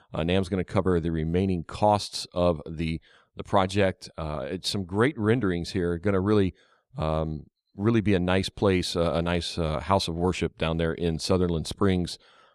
uh, Nam's going to cover the remaining costs of the the project. Uh, it's some great renderings here. Going to really, um. Really, be a nice place, uh, a nice uh, house of worship down there in Sutherland Springs.